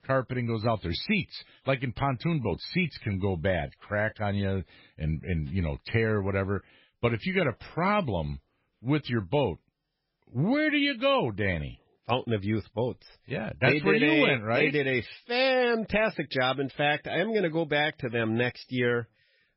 carpeting goes out their seats like in pontoon boats seats can go bad crack on you and and you know tear or whatever but if you got a problem with your boat where do you go danny fountain of youth boats yeah that's they where you a, went, right they did a fantastic job in fact i'm going to go back to them next year